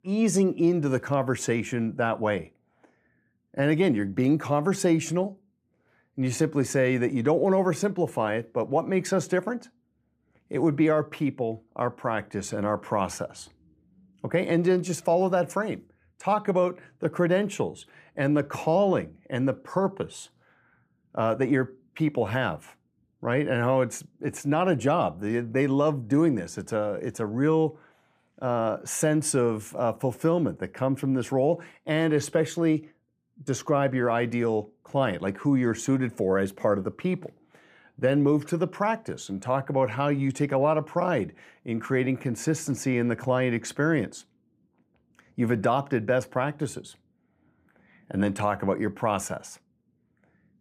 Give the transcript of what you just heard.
easing into the conversation that way. And again, you're being conversational and you simply say that you don't want to oversimplify it, but what makes us different? It would be our people, our practice, and our process. Okay? And then just follow that frame. Talk about the credentials and the calling and the purpose uh, that your people have. Right? And how it's, it's not a job. They, they love doing this. It's a, it's a real uh, sense of uh, fulfillment that comes from this role. And especially describe your ideal client, like who you're suited for as part of the people. Then move to the practice and talk about how you take a lot of pride in creating consistency in the client experience. You've adopted best practices. And then talk about your process.